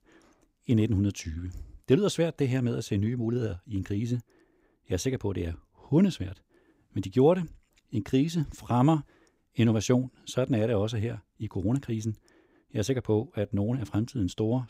Det lyder svært det her med at se nye muligheder i en krise, jeg er sikker på, at det er hundesvært. Men de gjorde det. En krise fremmer innovation. Sådan er det også her i coronakrisen. Jeg er sikker på, at nogle af fremtidens store,